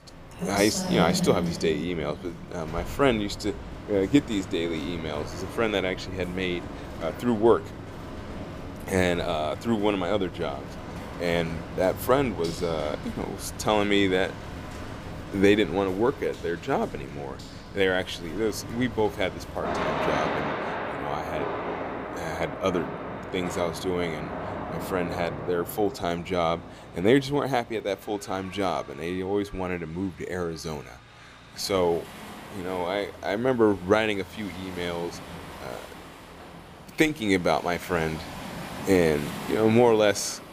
I used, you know I still have these daily emails, but uh, my friend used to uh, get these daily emails. It's a friend that I actually had made uh, through work and uh, through one of my other jobs. And that friend was, uh, you know, was telling me that they didn't want to work at their job anymore. they were actually, was, we both had this part-time job, and you know, I had I had other things I was doing, and my friend had their full-time job, and they just weren't happy at that full-time job, and they always wanted to move to Arizona. So, you know, I I remember writing a few emails, uh thinking about my friend. And, you know, more or less